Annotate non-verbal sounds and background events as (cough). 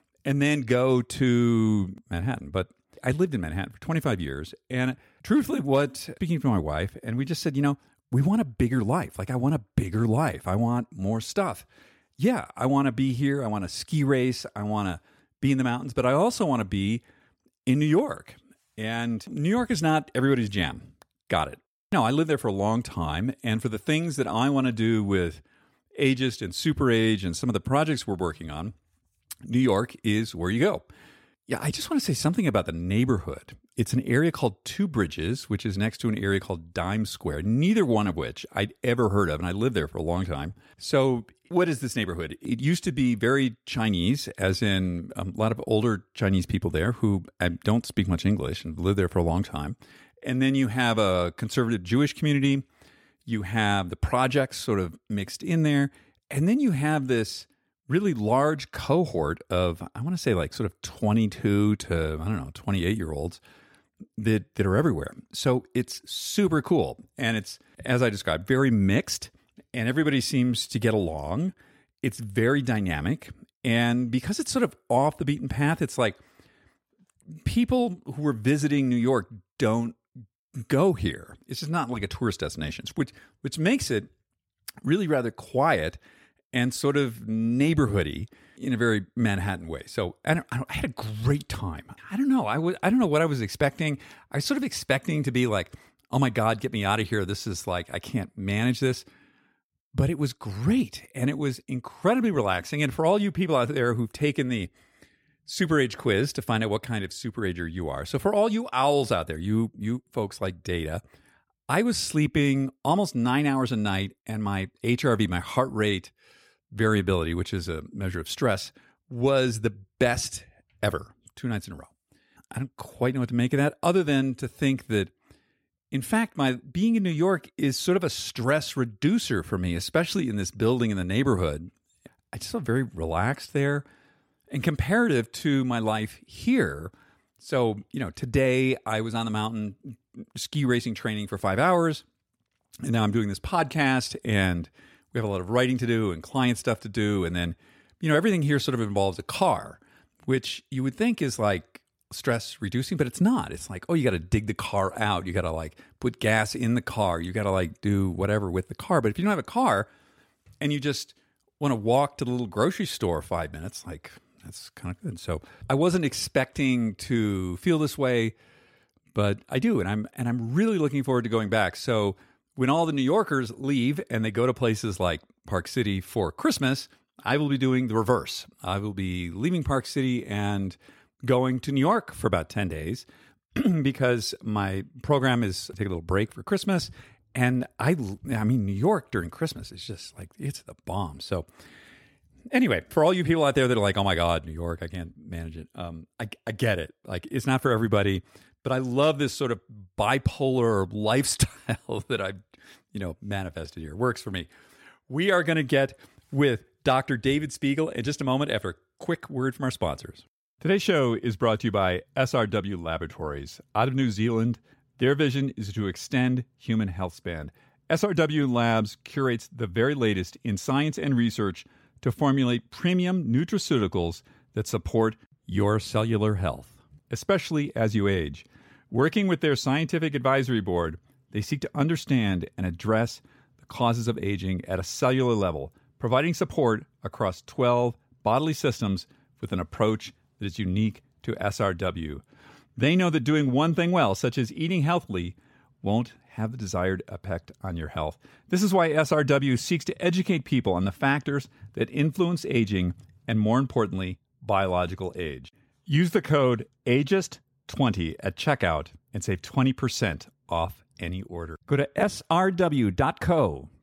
and then go to Manhattan but I lived in Manhattan for 25 years and truthfully what speaking for my wife and we just said you know we want a bigger life like I want a bigger life I want more stuff yeah I want to be here I want a ski race I want to be in the mountains but I also want to be in New York and New York is not everybody's jam got it no I lived there for a long time and for the things that I want to do with ageist and super age and some of the projects we're working on new york is where you go yeah i just want to say something about the neighborhood it's an area called two bridges which is next to an area called dime square neither one of which i'd ever heard of and i lived there for a long time so what is this neighborhood it used to be very chinese as in a lot of older chinese people there who don't speak much english and lived there for a long time and then you have a conservative jewish community you have the projects sort of mixed in there and then you have this really large cohort of I want to say like sort of 22 to I don't know twenty eight year olds that that are everywhere. So it's super cool and it's as I described, very mixed and everybody seems to get along. It's very dynamic and because it's sort of off the beaten path, it's like people who are visiting New York don't go here. It's just not like a tourist destination it's, which which makes it really rather quiet. And sort of neighborhood y in a very Manhattan way. So I, don't, I, don't, I had a great time. I don't know. I, w- I don't know what I was expecting. I was sort of expecting to be like, oh my God, get me out of here. This is like, I can't manage this. But it was great and it was incredibly relaxing. And for all you people out there who've taken the super age quiz to find out what kind of superager you are. So for all you owls out there, you you folks like data, I was sleeping almost nine hours a night and my HRV, my heart rate, variability which is a measure of stress was the best ever two nights in a row i don't quite know what to make of that other than to think that in fact my being in new york is sort of a stress reducer for me especially in this building in the neighborhood i just feel very relaxed there and comparative to my life here so you know today i was on the mountain ski racing training for 5 hours and now i'm doing this podcast and We have a lot of writing to do and client stuff to do. And then, you know, everything here sort of involves a car, which you would think is like stress reducing, but it's not. It's like, oh, you gotta dig the car out. You gotta like put gas in the car. You gotta like do whatever with the car. But if you don't have a car and you just want to walk to the little grocery store five minutes, like that's kind of good. So I wasn't expecting to feel this way, but I do, and I'm and I'm really looking forward to going back. So when all the New Yorkers leave and they go to places like Park City for Christmas, I will be doing the reverse. I will be leaving Park City and going to New York for about 10 days (clears throat) because my program is to take a little break for Christmas. And I, I mean, New York during Christmas is just like, it's the bomb. So, anyway, for all you people out there that are like, oh my God, New York, I can't manage it. Um, I, I get it. Like, it's not for everybody. But I love this sort of bipolar lifestyle that I, you know, manifested here works for me. We are going to get with Dr. David Spiegel in just a moment. After a quick word from our sponsors, today's show is brought to you by SRW Laboratories out of New Zealand. Their vision is to extend human health span. SRW Labs curates the very latest in science and research to formulate premium nutraceuticals that support your cellular health. Especially as you age. Working with their scientific advisory board, they seek to understand and address the causes of aging at a cellular level, providing support across 12 bodily systems with an approach that is unique to SRW. They know that doing one thing well, such as eating healthily, won't have the desired effect on your health. This is why SRW seeks to educate people on the factors that influence aging and, more importantly, biological age. Use the code AGEST20 at checkout and save 20% off any order. Go